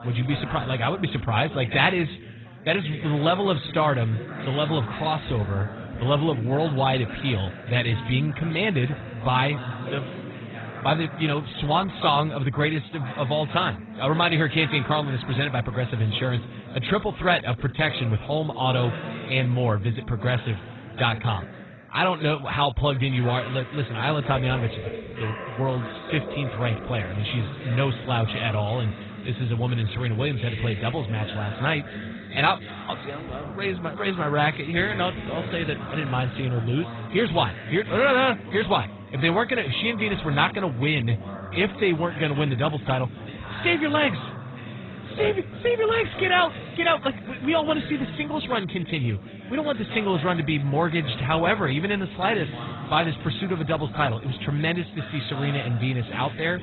would you be surprised like i would be surprised like that is that is the level of stardom the level of crossover the level of worldwide appeal that is being commanded by the by the you know swan song of the greatest of, of all time a reminder here Canty and carlin is presented by progressive insurance a triple threat of protection with home auto and more visit progressive com I don't know how plugged in you are listen Ayla Taionnovichch is the world's 15th ranked player I mean she's no slouch at all and this is a woman in Serena Williams who had to play a doubles match last night and I'll i I'll, you know, raise my raise my racket here and I'll, I'll say that I didn't mind seeing her lose here's why here, here's why if they weren't gonna, if she and Venus were not gonna win if they weren't gonna win the doubles title save your legs Save right. save your legs. Get out. Get out. Like we all want to see the singles run continue. We don't want the singles run to be mortgaged, however, even in the slightest, by this pursuit of a doubles title. It was tremendous to see Serena and Venus out there